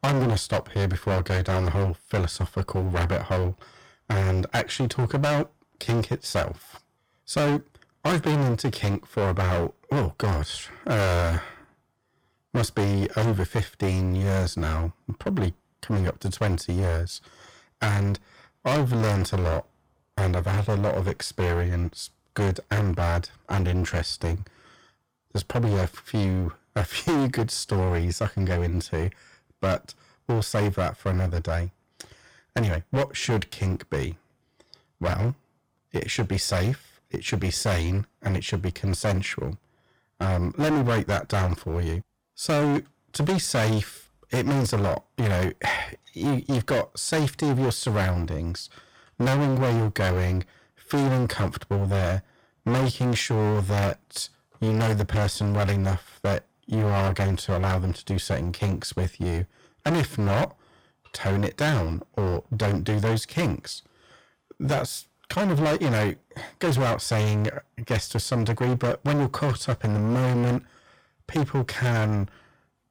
I'm going to stop here before I go down the whole philosophical rabbit hole and actually talk about kink itself. So I've been into kink for about, oh gosh, uh, must be over 15 years now, I'm probably. Coming up to twenty years, and I've learned a lot, and I've had a lot of experience, good and bad and interesting. There's probably a few, a few good stories I can go into, but we'll save that for another day. Anyway, what should kink be? Well, it should be safe, it should be sane, and it should be consensual. Um, let me break that down for you. So, to be safe. It means a lot. You know, you, you've got safety of your surroundings, knowing where you're going, feeling comfortable there, making sure that you know the person well enough that you are going to allow them to do certain kinks with you. And if not, tone it down or don't do those kinks. That's kind of like, you know, goes without saying, I guess, to some degree, but when you're caught up in the moment, people can